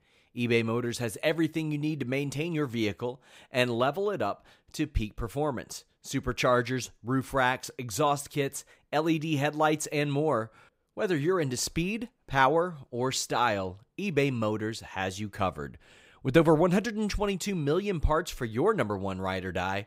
eBay Motors has everything you need to maintain your vehicle and level it up to peak performance. Superchargers, roof racks, exhaust kits, LED headlights, and more. Whether you're into speed, power, or style, eBay Motors has you covered. With over 122 million parts for your number one ride or die,